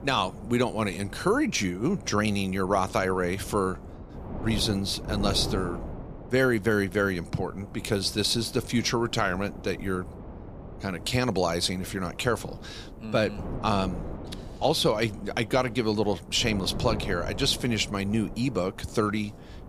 now we don't want to encourage you draining your Roth IRA for reasons unless they're very, very, very important because this is the future retirement that you're kind of cannibalizing if you're not careful. Mm-hmm. But, um, also, I, I got to give a little shameless plug here. I just finished my new ebook, 30